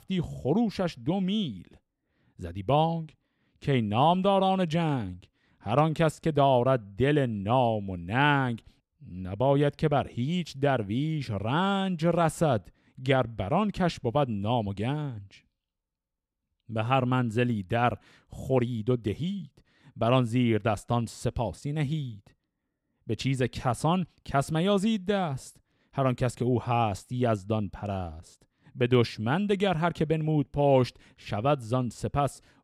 خروشش دو میل زدی بانگ که نامداران جنگ هران کس که دارد دل نام و ننگ نباید که بر هیچ درویش رنج رسد گر بران کش بود نام و گنج به هر منزلی در خورید و دهید آن زیر دستان سپاسی نهید به چیز کسان کس میازید دست هر آن کس که او هست یزدان پرست به دشمن دگر هر که بنمود پشت شود زان سپس